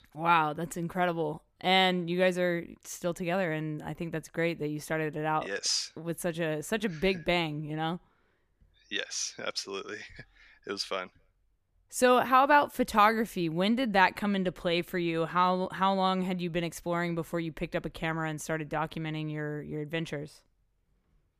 Wow, that's incredible. And you guys are still together and I think that's great that you started it out yes. with such a such a big bang, you know yes, absolutely. it was fun. So how about photography? When did that come into play for you how How long had you been exploring before you picked up a camera and started documenting your your adventures?